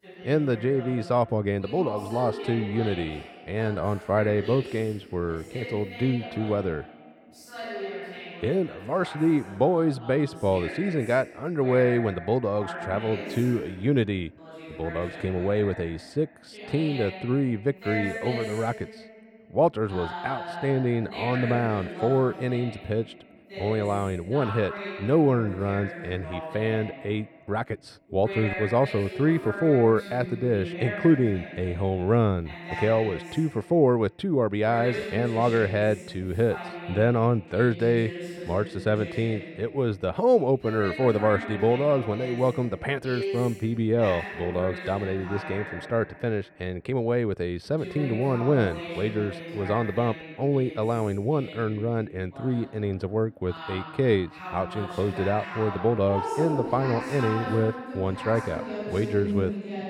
In the JV softball game, the Bulldogs lost to Unity. And on Friday, both games were canceled due to weather. In varsity boys baseball, the season got underway when the Bulldogs traveled to Unity. The Bulldogs came away with a 16 3 victory over the Rockets. Walters was outstanding on the mound, four innings pitched, only allowing one hit, no earned runs, and he fanned eight Rockets. Walters was also three for four at the dish, including a home run. McHale was two for four with two RBIs, and Logger had two hits. Then on Thursday, March the seventeenth, it was the home opener for the varsity Bulldogs when they welcomed the Panthers from PBL. The Bulldogs dominated this game from start to finish and came away with a 17-1 to win. Wagers was on the bump, only allowing one earned run and three innings of work with eight Ks. Houching closed it out for the Bulldogs in the final inning with one strikeout. Wagers with